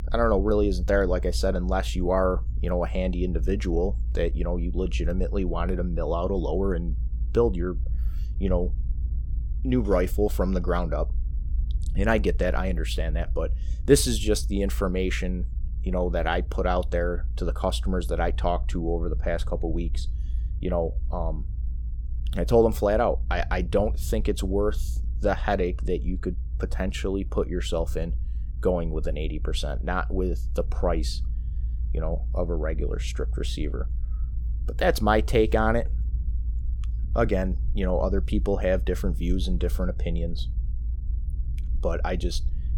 I don't know. Really, isn't there? Like I said, unless you are, you know, a handy individual that you know you legitimately wanted to mill out a lower and build your, you know, new rifle from the ground up. And I get that. I understand that. But this is just the information, you know, that I put out there to the customers that I talked to over the past couple of weeks. You know, um, I told them flat out, I, I don't think it's worth the headache that you could potentially put yourself in going with an 80%, not with the price, you know, of a regular strict receiver. But that's my take on it. Again, you know, other people have different views and different opinions. But I just,